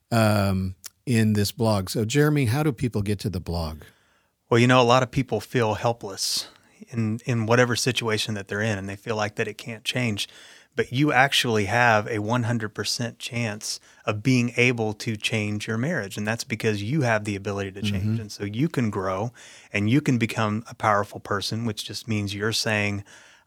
in this blog so jeremy how do people get to the blog well you know a lot of people feel helpless in in whatever situation that they're in and they feel like that it can't change but you actually have a 100% chance of being able to change your marriage. And that's because you have the ability to mm-hmm. change. And so you can grow and you can become a powerful person, which just means you're saying,